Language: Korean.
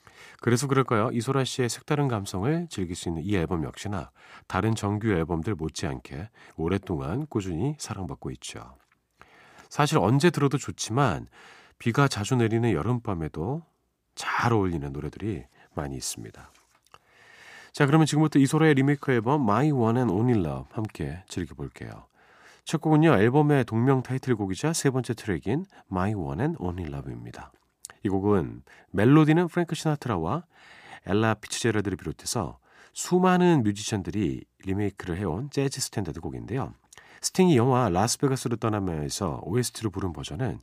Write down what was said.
그래서 그럴까요? 이소라 씨의 색다른 감성을 즐길 수 있는 이 앨범 역시나, 다른 정규 앨범들 못지않게 오랫동안 꾸준히 사랑받고 있죠. 사실 언제 들어도 좋지만, 비가 자주 내리는 여름밤에도 잘 어울리는 노래들이 많이 있습니다. 자, 그러면 지금부터 이소라의 리메이크 앨범, My One and Only Love 함께 즐겨볼게요. 첫 곡은요, 앨범의 동명 타이틀곡이자 세 번째 트랙인 My One and Only Love입니다. 이 곡은 멜로디는 프랭크 시나트라와 엘라 피츠제라드를 비롯해서 수많은 뮤지션들이 리메이크를 해온 재즈 스탠다드 곡인데요. 스팅이 영화 라스베가스로 떠나면서 OST로 부른 버전은